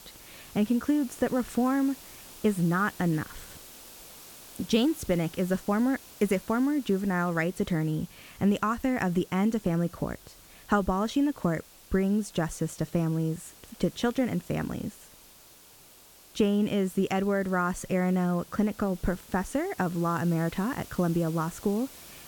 and concludes that reform is not enough jane Spinnick is a, former, is a former juvenile rights attorney and the author of the end of family court how abolishing the court brings justice to families to children and families jane is the edward ross Arano clinical professor of law emerita at columbia law school